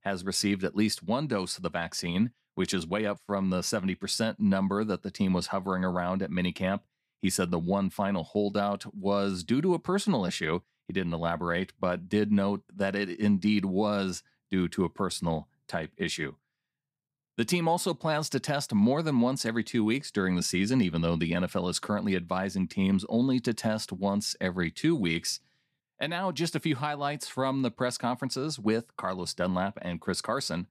has received at least one dose of the vaccine, which is way up from the 70% number that the team was hovering around at minicamp. He said the one final holdout was due to a personal issue. He didn't elaborate, but did note that it indeed was due to a personal type issue. The team also plans to test more than once every two weeks during the season, even though the NFL is currently advising teams only to test once every two weeks. And now, just a few highlights from the press conferences with Carlos Dunlap and Chris Carson.